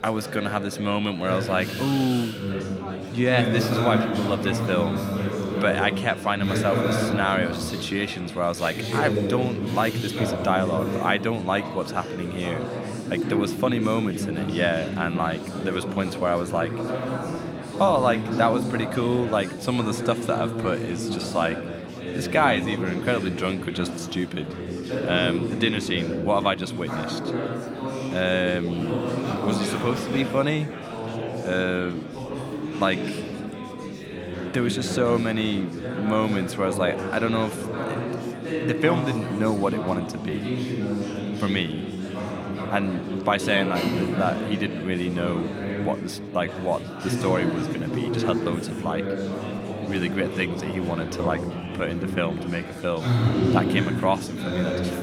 I was gonna have this moment where I was like, oh.' Yeah, this is why people love this film. But I kept finding myself in scenarios or situations where I was like, I don't like this piece of dialogue. I don't like what's happening here. Like there was funny moments in it, yeah. And like there was points where I was like, Oh, like that was pretty cool. Like some of the stuff that I've put is just like, This guy is either incredibly drunk or just stupid. Um, the dinner scene, what have I just witnessed? Um was it supposed to be funny? Uh like there was just so many moments where I was like, I don't know if it, the film didn't know what it wanted to be for me, and by saying like that, that, he didn't really know what this like what the story was gonna be. he Just had loads of like really great things that he wanted to like put in the film to make a film that came across, and for me that just f-